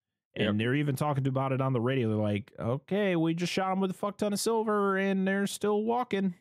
yep. and they're even talking about it on the radio they're like okay we just shot them with a fuck ton of silver and they're still walking